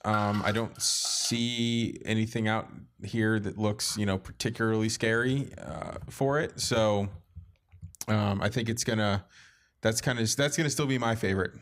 Um, I don't see anything out here that looks, you know, particularly scary uh, for it. So, um, I think it's gonna. That's kind of that's gonna still be my favorite,